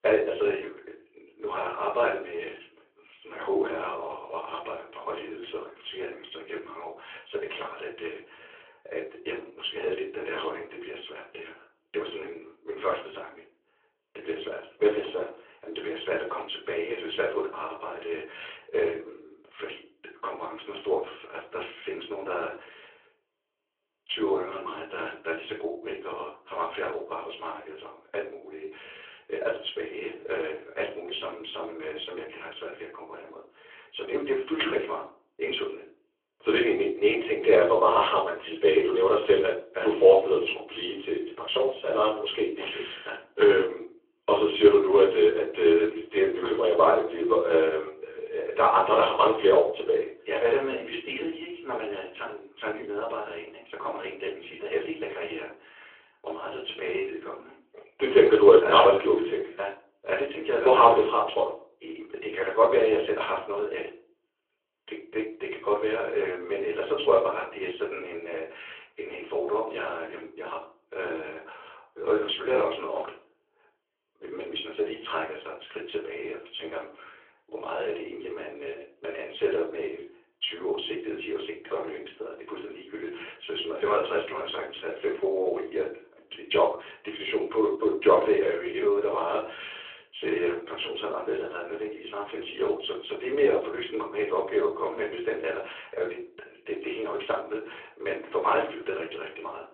altså nu har jeg arbejdet med, med HR og, og, arbejde og ledelse og rekruttering og sådan noget gennem mange år, så det er klart, at, at jeg måske havde lidt den der holdning, det bliver svært det her. Det var sådan min, min, første tanke. Det bliver svært. Hvad bliver svært? Jamen det bliver svært at komme tilbage, det bliver svært at få et arbejde, øh, fordi konkurrencen er stor. Altså der findes nogen, der er 20 år yngre end mig, der, der, er lige så gode, ikke? og har mange flere år på arbejdsmarkedet og alt muligt. Æ, altså tilbage, øh, alt muligt, som, som, øh, som jeg kan have svært ved at konkurrere mod. Så det er det rigtig meget. Ingen sådan det. Så det er en ting, det er, hvor meget har man tilbage? Du nævner selv, at ja. du forestiller dig, at du skulle blive til, til pensionsalderen, måske. Måske. Ja. Øhm, og så siger du nu, at, at, at en af de bekymringer, var nemlig, at øh, der er andre, der har mange flere år tilbage. Ja, hvad er det man investerer i ikke? Når man tager en, tager en ny medarbejder ind, ikke? så kommer der en dag den sidste halvdel af karrieren hvor meget der tilbage i vidkommende. Ikke? Det tænker du, at din ja, arbejdsgiver vil tænke? Ja, ja det tænker jeg hvert Hvor har du det fra, tror du? I, det kan da godt være, at jeg selv har haft noget af det. Det, det. det kan godt være. Men ellers så tror jeg bare, at det er sådan en, en, en fordom, jeg, jeg har. Og selvfølgelig er der også noget om det. Men hvis man så lige trækker sig et skridt tilbage og tænker, hvor meget er det egentlig, man, man ansætter med... 20 år sigtede og 10 år sigtet, det gør man jo ingen steder. Det er fuldstændig ligegyldigt. Så hvis man er 55, kan man jo sagtens have fem gode år i et, et job. Definitionen på, på, et job i dag er jo ikke noget, der var til pensionsalderen vel, eller nødvendigvis var 5-10 år. Så, så, det med at få løst en konkret opgave og komme med en bestemt alder, er jo lidt, det, det hænger jo ikke sammen med. Men for mig er det fyldt det rigtig, rigtig meget.